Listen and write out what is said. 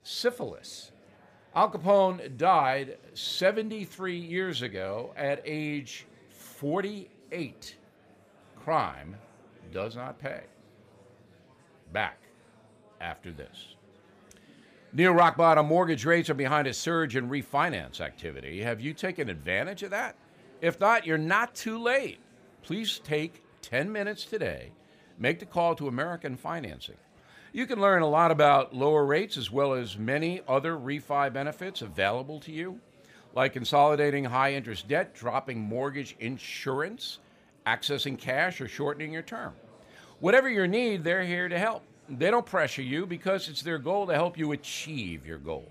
syphilis. Al Capone died 73 years ago at age 48. Crime does not pay. Back after this. Near rock bottom mortgage rates are behind a surge in refinance activity. Have you taken advantage of that? If not, you're not too late. Please take 10 minutes today. Make the call to American Financing. You can learn a lot about lower rates as well as many other refi benefits available to you, like consolidating high interest debt, dropping mortgage insurance, accessing cash, or shortening your term whatever your need they're here to help they don't pressure you because it's their goal to help you achieve your